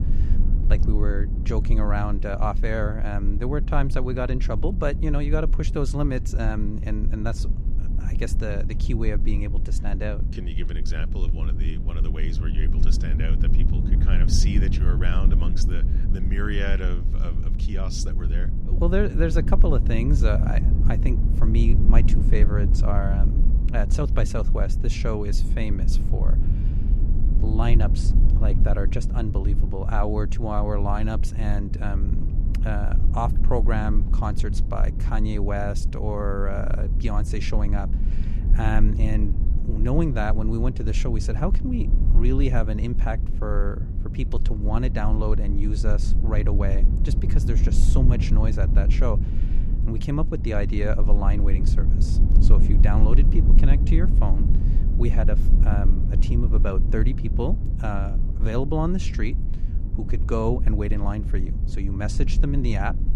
like we were joking around uh, off air um, there were times that we got in trouble but you know you got to push those limits um, and and that's I guess the the key way of being able to stand out. Can you give an example of one of the one of the ways where you're able to stand out that people could kind of see that you are around amongst the the myriad of, of of kiosks that were there? Well there there's a couple of things uh, I I think for me my two favorites are um at South by Southwest this show is famous for lineups like that are just unbelievable hour to hour lineups and um uh, Off-program concerts by Kanye West or uh, Beyonce showing up, um, and knowing that when we went to the show, we said, "How can we really have an impact for for people to want to download and use us right away?" Just because there's just so much noise at that show, and we came up with the idea of a line waiting service. So if you downloaded, people connect to your phone. We had a, f- um, a team of about thirty people uh, available on the street who could go and wait in line for you. So you message them in the app,